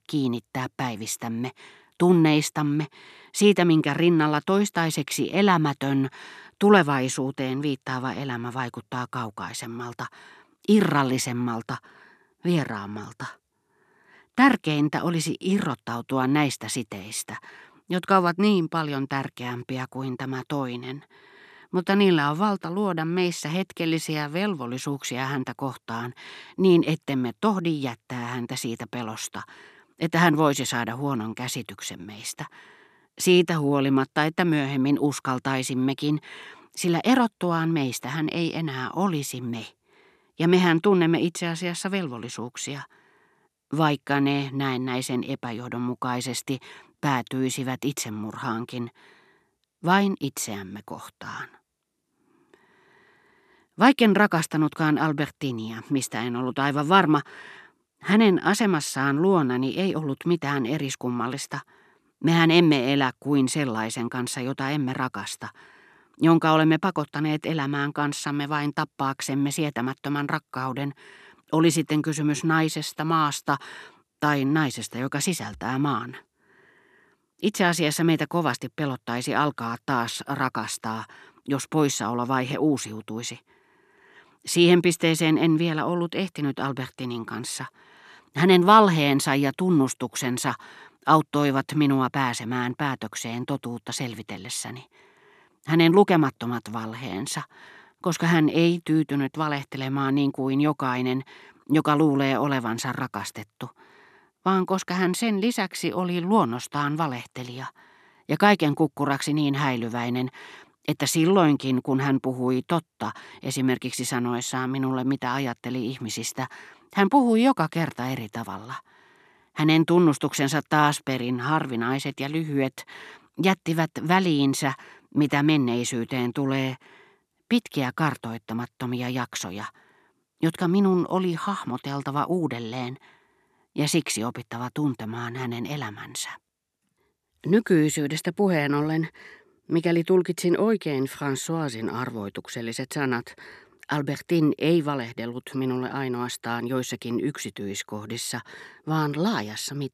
kiinnittää päivistämme, tunneistamme, siitä minkä rinnalla toistaiseksi elämätön, tulevaisuuteen viittaava elämä vaikuttaa kaukaisemmalta, irrallisemmalta, vieraammalta. Tärkeintä olisi irrottautua näistä siteistä, jotka ovat niin paljon tärkeämpiä kuin tämä toinen, mutta niillä on valta luoda meissä hetkellisiä velvollisuuksia häntä kohtaan, niin ettemme tohdi jättää häntä siitä pelosta, että hän voisi saada huonon käsityksen meistä, siitä huolimatta, että myöhemmin uskaltaisimmekin, sillä erottuaan meistä hän ei enää olisimme, ja mehän tunnemme itse asiassa velvollisuuksia, vaikka ne näennäisen epäjohdonmukaisesti päätyisivät itsemurhaankin, vain itseämme kohtaan. Vaikken rakastanutkaan Albertinia, mistä en ollut aivan varma, hänen asemassaan luonani ei ollut mitään eriskummallista. Mehän emme elä kuin sellaisen kanssa, jota emme rakasta, jonka olemme pakottaneet elämään kanssamme vain tappaaksemme sietämättömän rakkauden. Oli sitten kysymys naisesta maasta tai naisesta, joka sisältää maan. Itse asiassa meitä kovasti pelottaisi alkaa taas rakastaa, jos poissaolo vaihe uusiutuisi. Siihen pisteeseen en vielä ollut ehtinyt Albertinin kanssa – hänen valheensa ja tunnustuksensa auttoivat minua pääsemään päätökseen totuutta selvitellessäni. Hänen lukemattomat valheensa, koska hän ei tyytynyt valehtelemaan niin kuin jokainen, joka luulee olevansa rakastettu, vaan koska hän sen lisäksi oli luonnostaan valehtelija ja kaiken kukkuraksi niin häilyväinen, että silloinkin kun hän puhui totta, esimerkiksi sanoessaan minulle, mitä ajatteli ihmisistä, hän puhui joka kerta eri tavalla. Hänen tunnustuksensa taas perin harvinaiset ja lyhyet jättivät väliinsä, mitä menneisyyteen tulee, pitkiä kartoittamattomia jaksoja, jotka minun oli hahmoteltava uudelleen ja siksi opittava tuntemaan hänen elämänsä. Nykyisyydestä puheen ollen, mikäli tulkitsin oikein Françoisin arvoitukselliset sanat, Albertin ei valehdellut minulle ainoastaan joissakin yksityiskohdissa, vaan laajassa